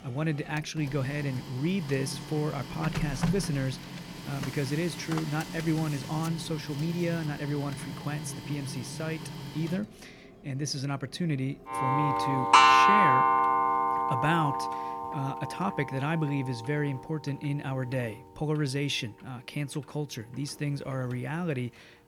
I wanted to actually go ahead and read this for our podcast listeners uh, because it is true. Not everyone is on social media, not everyone frequents the PMC site either. And this is an opportunity for me to share about uh, a topic that I believe is very important in our day polarization, uh, cancel culture. These things are a reality